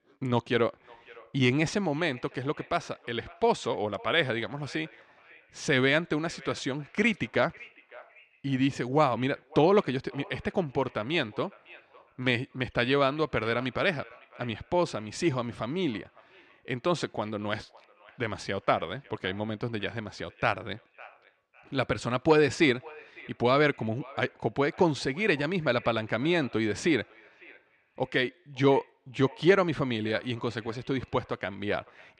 no quiero... Y en ese momento, ¿qué es lo que pasa? El esposo o la pareja, digámoslo así, se ve ante una situación crítica y dice, wow, mira, todo lo que yo... Este, mira, este comportamiento... Me, me está llevando a perder a mi pareja, a mi esposa, a mis hijos, a mi familia. Entonces, cuando no es demasiado tarde, porque hay momentos de ya es demasiado tarde, la persona puede decir y puede haber como, como puede conseguir ella misma el apalancamiento y decir, okay, yo yo quiero a mi familia y en consecuencia estoy dispuesto a cambiar